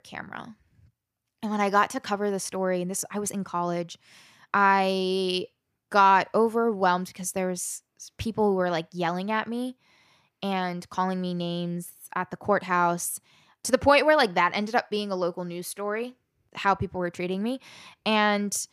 camera and when i got to cover the story and this i was in college i got overwhelmed because there was people who were like yelling at me and calling me names at the courthouse to the point where like that ended up being a local news story how people were treating me and